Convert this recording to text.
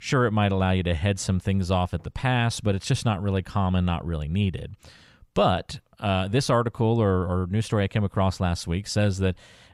Sure, it might allow you to head some things off at the pass, but it's just not really common, not really needed." But uh, this article or, or news story I came across last week says that